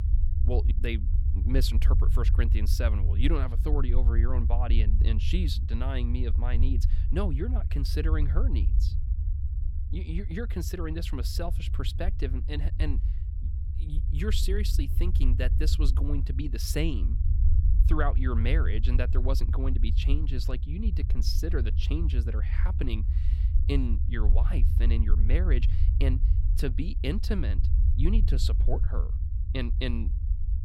well, they misinterpret first corinthians 7 well you don't have authority over your own body and and she's denying me of my needs no you're not considering her needs you, you're considering this from a selfish perspective and, and and you're seriously thinking that this was going to be the same throughout your marriage and that there wasn't going to be changes like you need to consider the changes that are happening in your wife and in your marriage and to be intimate you need to support her and and